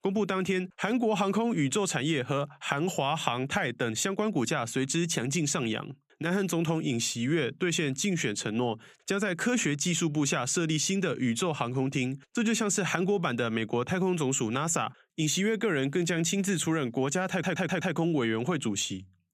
公布当天，韩国航空宇宙产业和韩华航太等相关股价随之强劲上扬。南韩总统尹锡悦兑现竞选承诺，将在科学技术部下设立新的宇宙航空厅，这就像是韩国版的美国太空总署 NASA。尹锡悦个人更将亲自出任国家太空委员会主席